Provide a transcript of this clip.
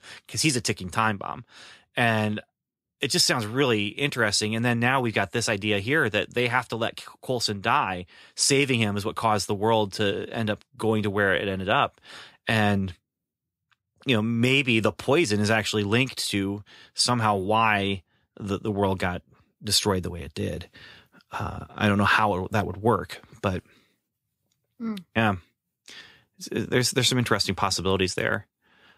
because he's a ticking time bomb. And it just sounds really interesting. And then now we've got this idea here that they have to let Coulson die. Saving him is what caused the world to end up going to where it ended up. And you know, maybe the poison is actually linked to somehow why the the world got destroyed the way it did. Uh, I don't know how it, that would work, but. Yeah, there's, there's some interesting possibilities there,